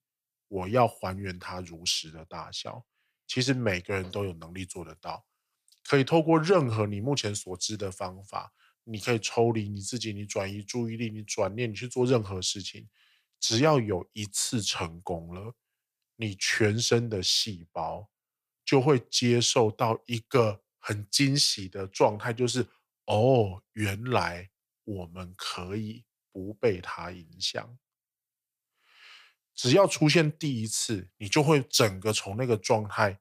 ，我要还原他如实的大小。其实每个人都有能力做得到，可以透过任何你目前所知的方法。你可以抽离你自己，你转移注意力，你转念，你去做任何事情，只要有一次成功了，你全身的细胞就会接受到一个很惊喜的状态，就是哦，原来我们可以不被它影响。只要出现第一次，你就会整个从那个状态